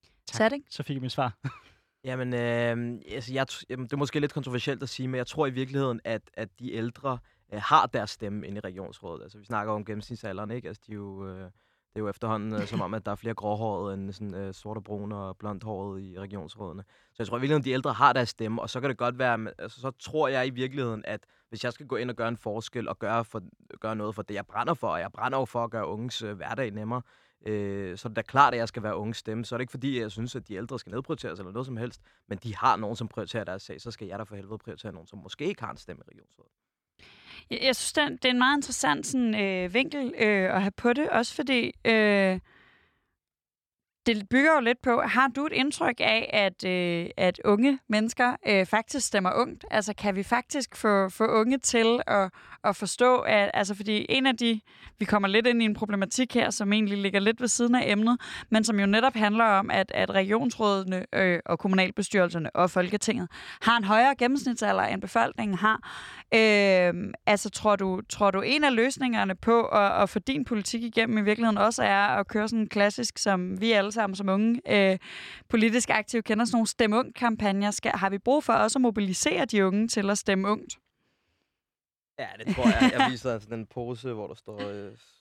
Tak. Så fik jeg min svar. Jamen, men øh, altså, jeg det er måske lidt kontroversielt at sige, men jeg tror i virkeligheden at, at de ældre øh, har deres stemme ind i regionsrådet. Altså, vi snakker om gennemsnitsalderen, ikke? Altså, de er jo, øh, det er jo efterhånden øh, som om at der er flere gråhårede end sådan, øh, sorte, brune og blondt i regionsrådene. Så jeg tror virkelig at de ældre har deres stemme, og så kan det godt være men, altså, så tror jeg i virkeligheden at hvis jeg skal gå ind og gøre en forskel og gøre for, gøre noget for det jeg brænder for, og jeg brænder for at gøre unges øh, hverdag nemmere. Øh, så er det da klart, at jeg skal være unges stemme. Så er det ikke, fordi jeg synes, at de ældre skal nedprioriteres eller noget som helst, men de har nogen, som prioriterer deres sag, så skal jeg da for helvede prioritere nogen, som måske ikke har en stemme i regionsrådet. Ja, jeg synes, det er en meget interessant sådan, øh, vinkel øh, at have på det, også fordi... Øh det bygger jo lidt på. Har du et indtryk af, at øh, at unge mennesker øh, faktisk stemmer ungt? Altså, kan vi faktisk få, få unge til at, at forstå, at. Altså, fordi en af de. Vi kommer lidt ind i en problematik her, som egentlig ligger lidt ved siden af emnet, men som jo netop handler om, at at regionsrådene øh, og kommunalbestyrelserne og Folketinget har en højere gennemsnitsalder, end befolkningen har. Øh, altså, tror du, tror du en af løsningerne på at, at få din politik igennem i virkeligheden også er at køre sådan klassisk, som vi alle som unge øh, politisk aktive kender sådan nogle stemme ung kampagner Har vi brug for også at mobilisere de unge til at stemme ungt? Ja, det tror jeg. Jeg viser altså, den pose, hvor der står, øh,